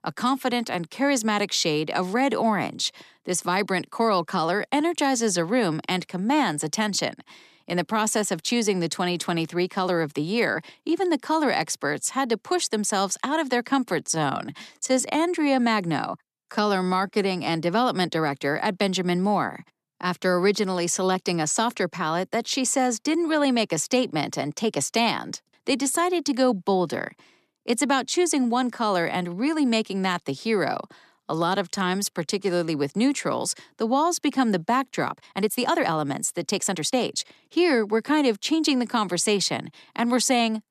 a confident and charismatic shade of red orange, this vibrant coral color energizes a room and commands attention. In the process of choosing the 2023 Color of the Year, even the color experts had to push themselves out of their comfort zone, says Andrea Magno, Color Marketing and Development Director at Benjamin Moore. After originally selecting a softer palette that she says didn't really make a statement and take a stand, they decided to go bolder. It's about choosing one color and really making that the hero. A lot of times, particularly with neutrals, the walls become the backdrop and it's the other elements that take center stage. Here, we're kind of changing the conversation and we're saying